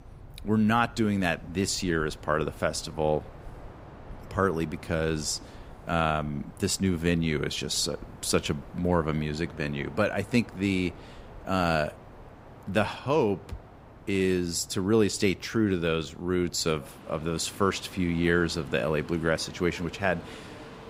we're not doing that this year as part of the festival. Partly because um, this new venue is just so, such a more of a music venue. But I think the uh, the hope is to really stay true to those roots of of those first few years of the LA Bluegrass situation, which had